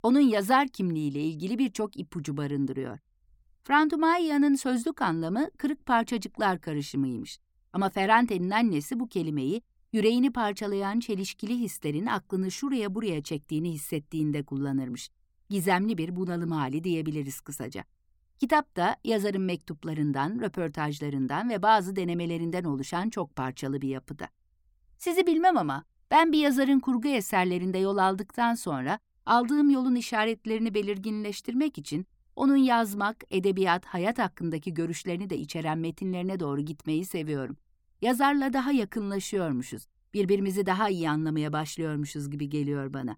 onun yazar kimliğiyle ilgili birçok ipucu barındırıyor. Frantumaya'nın sözlük anlamı kırık parçacıklar karışımıymış. Ama Ferante'nin annesi bu kelimeyi yüreğini parçalayan çelişkili hislerin aklını şuraya buraya çektiğini hissettiğinde kullanırmış. Gizemli bir bunalım hali diyebiliriz kısaca. Kitap da yazarın mektuplarından, röportajlarından ve bazı denemelerinden oluşan çok parçalı bir yapıda. Sizi bilmem ama ben bir yazarın kurgu eserlerinde yol aldıktan sonra aldığım yolun işaretlerini belirginleştirmek için onun yazmak, edebiyat, hayat hakkındaki görüşlerini de içeren metinlerine doğru gitmeyi seviyorum yazarla daha yakınlaşıyormuşuz. Birbirimizi daha iyi anlamaya başlıyormuşuz gibi geliyor bana.